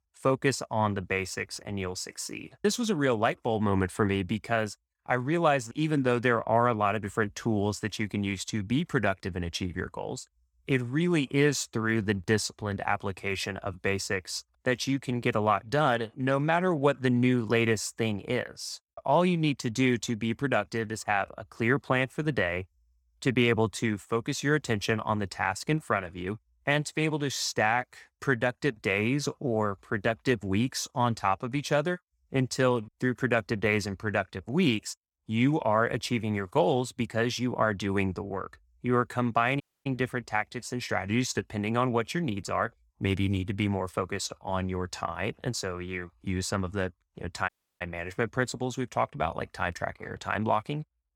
Focus on the basics and you'll succeed. This was a real light bulb moment for me because i realize that even though there are a lot of different tools that you can use to be productive and achieve your goals it really is through the disciplined application of basics that you can get a lot done no matter what the new latest thing is all you need to do to be productive is have a clear plan for the day to be able to focus your attention on the task in front of you and to be able to stack productive days or productive weeks on top of each other until through productive days and productive weeks, you are achieving your goals because you are doing the work. You are combining different tactics and strategies depending on what your needs are. Maybe you need to be more focused on your time. And so you use some of the you know, time management principles we've talked about, like time tracking or time blocking.